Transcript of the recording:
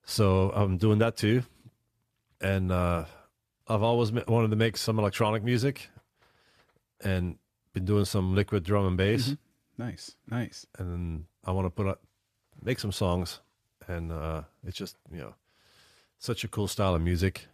so i'm doing that too and uh, i've always wanted to make some electronic music and been doing some liquid drum and bass mm-hmm. nice nice and i want to put up make some songs and uh, it's just you know such a cool style of music